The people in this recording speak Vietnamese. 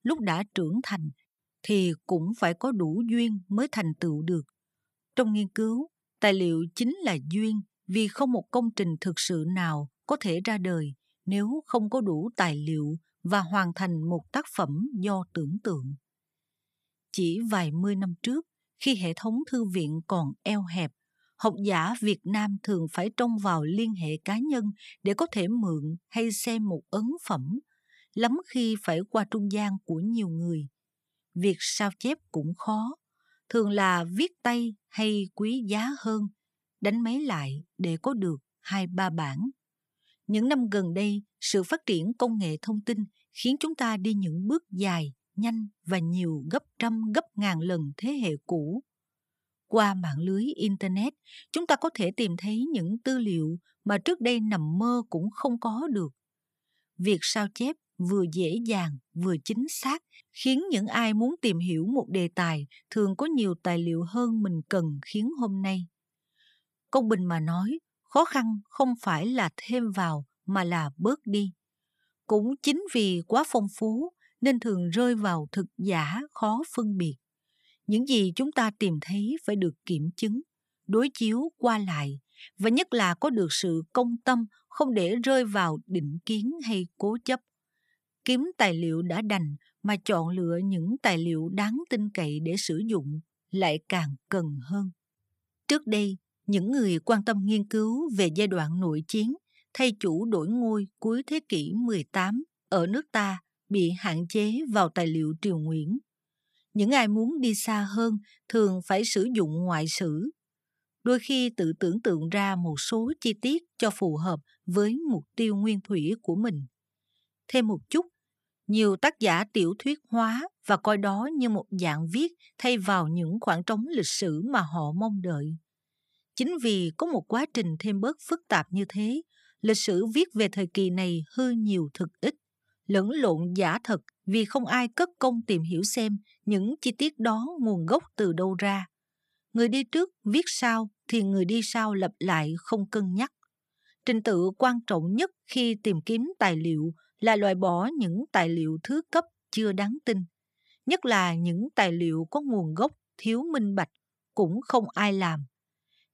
lúc đã trưởng thành thì cũng phải có đủ duyên mới thành tựu được trong nghiên cứu tài liệu chính là duyên vì không một công trình thực sự nào có thể ra đời nếu không có đủ tài liệu và hoàn thành một tác phẩm do tưởng tượng chỉ vài mươi năm trước khi hệ thống thư viện còn eo hẹp học giả việt nam thường phải trông vào liên hệ cá nhân để có thể mượn hay xem một ấn phẩm lắm khi phải qua trung gian của nhiều người việc sao chép cũng khó thường là viết tay hay quý giá hơn, đánh máy lại để có được hai ba bản. Những năm gần đây, sự phát triển công nghệ thông tin khiến chúng ta đi những bước dài, nhanh và nhiều gấp trăm gấp ngàn lần thế hệ cũ. Qua mạng lưới internet, chúng ta có thể tìm thấy những tư liệu mà trước đây nằm mơ cũng không có được. Việc sao chép vừa dễ dàng vừa chính xác khiến những ai muốn tìm hiểu một đề tài thường có nhiều tài liệu hơn mình cần khiến hôm nay công bình mà nói khó khăn không phải là thêm vào mà là bớt đi cũng chính vì quá phong phú nên thường rơi vào thực giả khó phân biệt những gì chúng ta tìm thấy phải được kiểm chứng đối chiếu qua lại và nhất là có được sự công tâm không để rơi vào định kiến hay cố chấp kiếm tài liệu đã đành mà chọn lựa những tài liệu đáng tin cậy để sử dụng lại càng cần hơn. Trước đây, những người quan tâm nghiên cứu về giai đoạn nội chiến, thay chủ đổi ngôi cuối thế kỷ 18 ở nước ta bị hạn chế vào tài liệu triều Nguyễn. Những ai muốn đi xa hơn thường phải sử dụng ngoại sử, đôi khi tự tưởng tượng ra một số chi tiết cho phù hợp với mục tiêu nguyên thủy của mình. Thêm một chút nhiều tác giả tiểu thuyết hóa và coi đó như một dạng viết thay vào những khoảng trống lịch sử mà họ mong đợi chính vì có một quá trình thêm bớt phức tạp như thế lịch sử viết về thời kỳ này hư nhiều thực ích lẫn lộn giả thật vì không ai cất công tìm hiểu xem những chi tiết đó nguồn gốc từ đâu ra người đi trước viết sao thì người đi sau lặp lại không cân nhắc trình tự quan trọng nhất khi tìm kiếm tài liệu là loại bỏ những tài liệu thứ cấp chưa đáng tin nhất là những tài liệu có nguồn gốc thiếu minh bạch cũng không ai làm